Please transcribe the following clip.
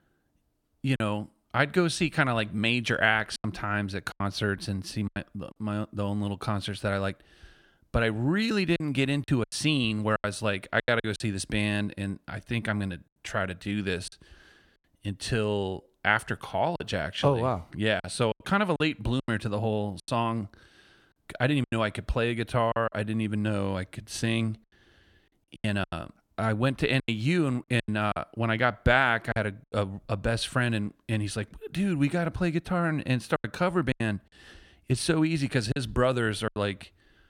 you know i'd go see kind of like major acts sometimes at concerts and see my my the own little concerts that i liked but I really didn't get into a scene where I was like, I got to go see this band and I think I'm going to try to do this until after college, actually. Oh, wow. Yeah. So, kind of a late bloomer to the whole song. I didn't even know I could play a guitar, I didn't even know I could sing. And uh, I went to NAU, and, and uh, when I got back, I had a, a, a best friend, and, and he's like, dude, we got to play guitar and, and start a cover band. It's so easy because his brothers are like,